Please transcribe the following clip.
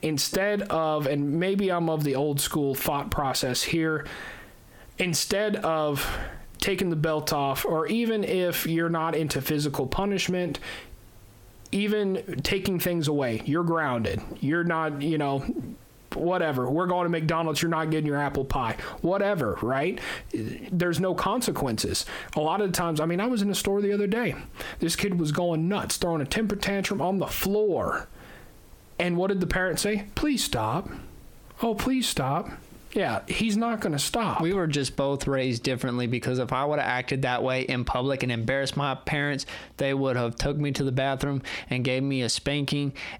instead of and maybe i'm of the old school thought process here instead of taking the belt off or even if you're not into physical punishment even taking things away you're grounded you're not you know whatever we're going to mcdonald's you're not getting your apple pie whatever right there's no consequences a lot of the times i mean i was in a store the other day this kid was going nuts, throwing a temper tantrum on the floor, and what did the parents say? Please stop! Oh, please stop! Yeah, he's not going to stop. We were just both raised differently because if I would have acted that way in public and embarrassed my parents, they would have took me to the bathroom and gave me a spanking.